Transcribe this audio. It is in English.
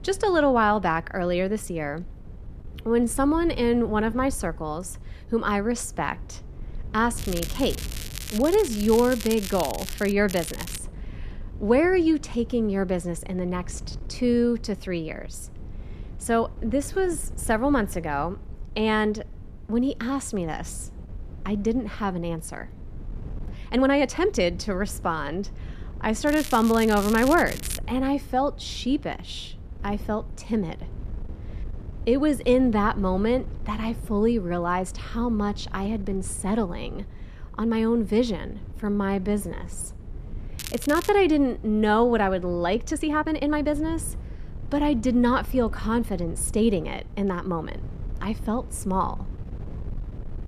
just a little while back earlier this year when someone in one of my circles, whom I respect, asked me, Kate, what is your big goal for your business? Where are you taking your business in the next two to three years? So, this was several months ago. And when he asked me this, I didn't have an answer. And when I attempted to respond, I started fumbling over my words and I felt sheepish. I felt timid. It was in that moment that I fully realized how much I had been settling on my own vision for my business. It's not that I didn't know what I would like to see happen in my business, but I did not feel confident stating it in that moment. I felt small.